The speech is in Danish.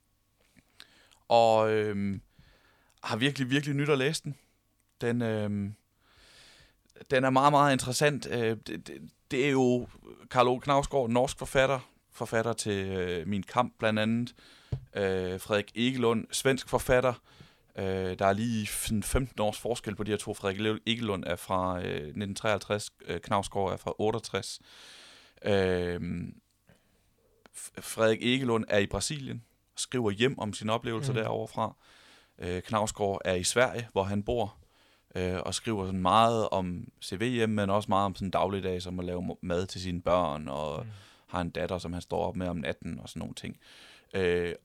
og øhm, har virkelig, virkelig nydt at læse den. Den, øhm, den er meget, meget interessant. Øh, det, det, det er jo Carlo Ole norsk forfatter, forfatter til øh, Min Kamp blandt andet, øh, Frederik Egelund, svensk forfatter. Øh, der er lige sådan 15 års forskel på de her to. Frederik Egelund er fra øh, 1953, øh, Knavsgaard er fra 1968, Frederik Egelund er i Brasilien, skriver hjem om sine oplevelser ja. derovre fra. Knavsgaard er i Sverige, hvor han bor, og skriver meget om CV men også meget om sådan dagligdag, som at lave mad til sine børn, og ja. har en datter, som han står op med om natten, og sådan nogle ting.